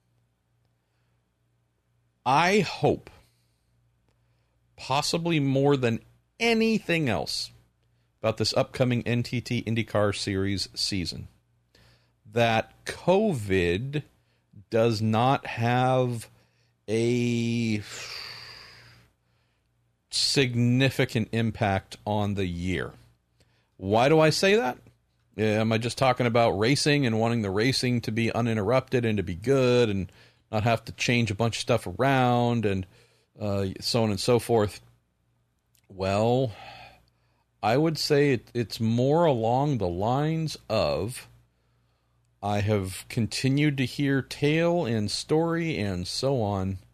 I hope possibly more than Anything else about this upcoming NTT IndyCar Series season? That COVID does not have a significant impact on the year. Why do I say that? Am I just talking about racing and wanting the racing to be uninterrupted and to be good and not have to change a bunch of stuff around and uh, so on and so forth? Well, I would say it, it's more along the lines of. I have continued to hear tale and story and so on,